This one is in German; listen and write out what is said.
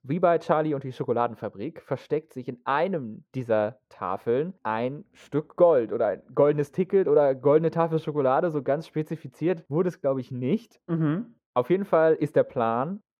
wie bei Charlie und die Schokoladenfabrik, versteckt sich in einem dieser Tafeln ein Stück Gold oder ein goldenes Ticket oder eine goldene Tafel Schokolade. So ganz spezifiziert wurde es, glaube ich, nicht. Mhm. Auf jeden Fall ist der Plan.